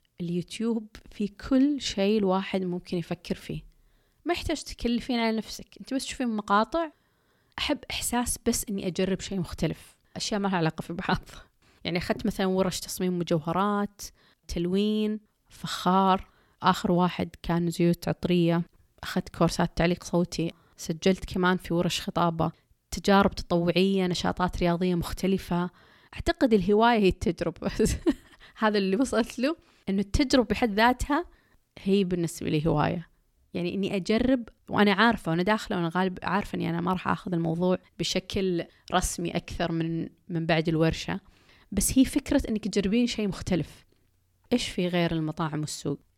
اليوتيوب في كل شيء الواحد ممكن يفكر فيه ما يحتاج تكلفين على نفسك انت بس تشوفين مقاطع احب احساس بس اني اجرب شيء مختلف اشياء ما لها علاقه في بعض يعني اخذت مثلا ورش تصميم مجوهرات تلوين فخار اخر واحد كان زيوت عطريه اخذت كورسات تعليق صوتي سجلت كمان في ورش خطابه تجارب تطوعيه نشاطات رياضيه مختلفه اعتقد الهوايه هي التجربه، هذا اللي وصلت له انه التجربه بحد ذاتها هي بالنسبه لي هوايه. يعني اني اجرب وانا عارفه وانا داخله وانا غالب عارفه اني انا ما راح اخذ الموضوع بشكل رسمي اكثر من من بعد الورشه. بس هي فكره انك تجربين شيء مختلف. ايش في غير المطاعم والسوق؟